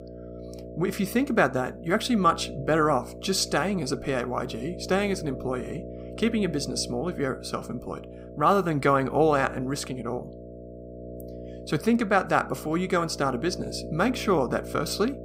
If you think about that, you're actually much better off just staying as a PAYG, staying as an employee, keeping your business small if you're self-employed, rather than going all out and risking it all. So think about that before you go and start a business. Make sure that firstly,